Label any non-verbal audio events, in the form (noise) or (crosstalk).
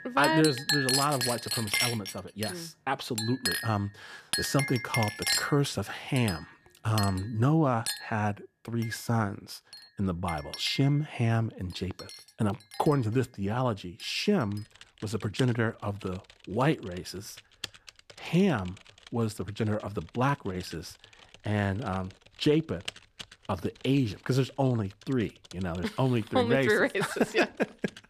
vibe? I, there's, there's a lot of white supremacist elements of it. Yes, mm. absolutely. Um, there's something called the curse of Ham. Um, Noah had three sons in the Bible Shem, Ham, and Japheth. And according to this theology, Shem was the progenitor of the white races. Ham was the progenitor of the black races, and um, JPEG of the Asian, because there's only three, you know, there's only three (laughs) only races. Three races